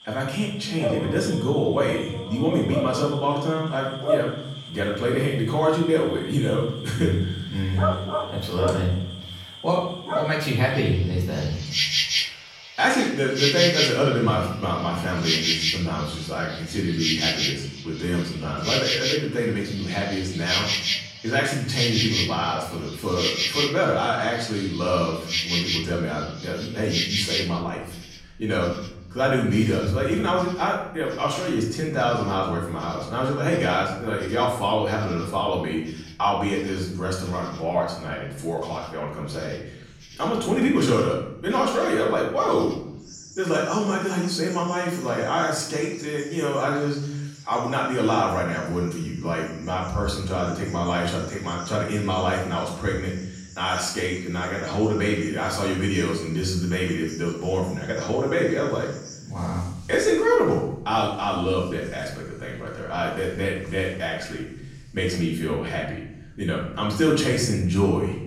If I can't change it, if it doesn't go away, do you want me to beat myself up all the time? Like you know, gotta play the hand, the cards you dealt with. You know. mm-hmm. Absolutely. Yeah. What What makes you happy these days? Actually, the the thing, like I said, other than my my, my family, and just sometimes, just I like, consider to happiness with them. Sometimes, like I think the thing that makes me happiest now, is actually changing people's lives for the for for the better. I actually love when people tell me, "I, you know, hey, you saved my life," you know, because I do meetups. Like even I was in, I, you know, Australia is ten thousand miles away from my house, and I was just like, "Hey, guys, like if y'all follow happen to follow me, I'll be at this restaurant bar tonight at four o'clock. If y'all want to come, say, hey. almost twenty people showed up." in australia i was like whoa it's like oh my god you saved my life like i escaped and you know i just i would not be alive right now if it wasn't for you like my person tried to take my life tried to take my tried to end my life and i was pregnant and i escaped and i got to hold a baby i saw your videos and this is the baby that, that was born from there i got to hold a baby i was like wow it's incredible i, I love that aspect of things right there I, that, that, that actually makes me feel happy you know, I'm still chasing joy,